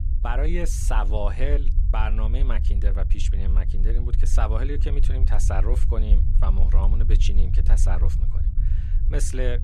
برای سواحل برنامه مکیندر و پیش مکیندر این بود که سواحلی که میتونیم تصرف کنیم و مهرامون رو بچینیم که تصرف میکنیم مثل